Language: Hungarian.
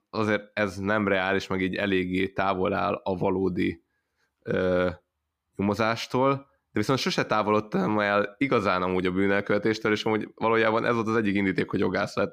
azért ez nem reális, meg így eléggé távol áll a valódi nyomozástól de viszont sose távolodtam el igazán amúgy a bűnelkövetéstől, és amúgy valójában ez volt az egyik indíték, hogy jogász